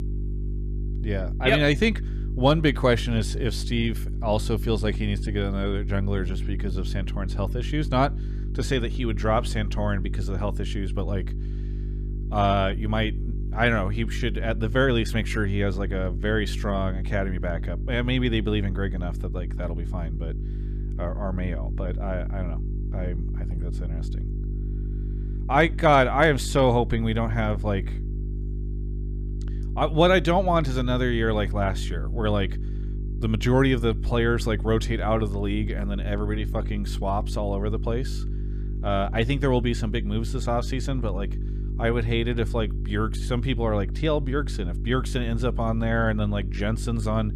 yeah. I yep. mean, I think one big question is if Steve also feels like he needs to get another jungler just because of Santorin's health issues, not to say that he would drop Santorin because of the health issues, but like uh you might I don't know, he should at the very least make sure he has like a very strong academy backup. And maybe they believe in Greg enough that like that'll be fine but Armeo, but I I don't know. I I think that's interesting. I God, I am so hoping we don't have like. I, what I don't want is another year like last year, where like, the majority of the players like rotate out of the league, and then everybody fucking swaps all over the place. Uh, I think there will be some big moves this off season, but like, I would hate it if like Bjerg, Some people are like TL Bjergsen, If Bjergsen ends up on there, and then like Jensen's on